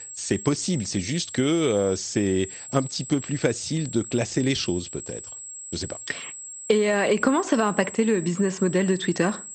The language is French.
c'est possible. C'est juste que euh, c'est un petit peu plus facile de classer les choses, peut-être. Je ne sais pas. Et, euh, et comment ça va impacter le business model de Twitter